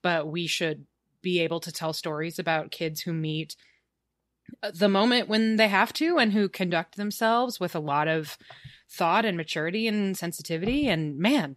but we should be able to tell stories about kids who meet the moment when they have to, and who conduct themselves with a lot of thought and maturity and sensitivity. And man,